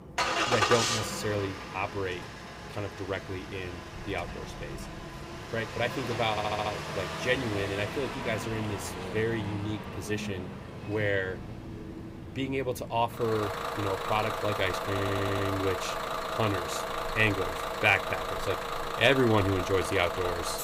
that don't necessarily operate kind of directly in the outdoor space, right? But I think about like genuine, and I feel like you guys are in this very unique position where. Being able to offer you know a product like ice cream, which hunters, anglers, backpackers, like everyone who enjoys the outdoors